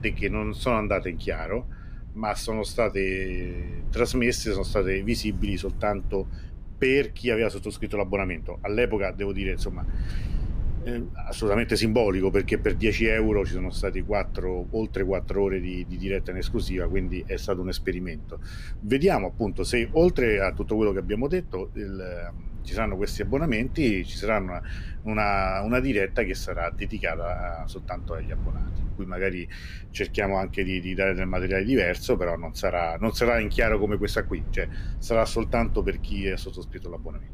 che non sono andate in chiaro, ma sono state trasmesse, sono state visibili soltanto per chi aveva sottoscritto l'abbonamento. All'epoca, devo dire, insomma assolutamente simbolico perché per 10 euro ci sono state oltre 4 ore di, di diretta in esclusiva quindi è stato un esperimento vediamo appunto se oltre a tutto quello che abbiamo detto il, ci saranno questi abbonamenti ci sarà una, una, una diretta che sarà dedicata a, soltanto agli abbonati in cui magari cerchiamo anche di, di dare del materiale diverso però non sarà, non sarà in chiaro come questa qui cioè sarà soltanto per chi è sottoscritto